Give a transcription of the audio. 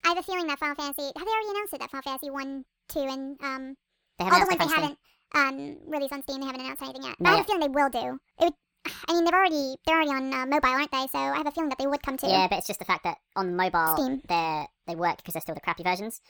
I have a feeling that Final Fantasy have they already announced it that Final Fantasy One, Two, and um, they all the ones they haven't. Um, release on steam they haven't announced anything yet but no, i have yeah. a feeling they will do it would i mean they're already they're already on uh, mobile aren't they so i have a feeling that they would come to yeah but it's just the fact that on mobile steam they're they work because they're still the crappy versions